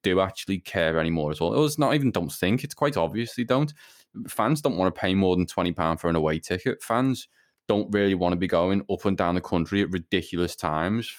do actually care anymore at all. It's not even don't think, it's quite obviously don't. Fans don't want to pay more than £20 for an away ticket. Fans don't really want to be going up and down the country at ridiculous times